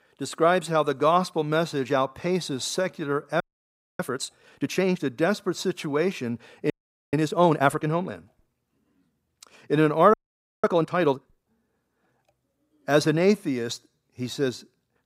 describes how the gospel message outpaces secular efforts to change the desperate situation in his own African homeland. In an article entitled, As an Atheist, he says,